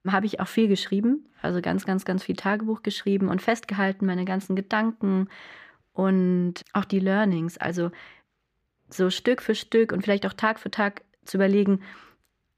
habe ich auch viel geschrieben, also ganz, ganz, ganz viel Tagebuch geschrieben und festgehalten, meine ganzen Gedanken und auch die Learnings, also so Stück für Stück und vielleicht auch Tag für Tag zu überlegen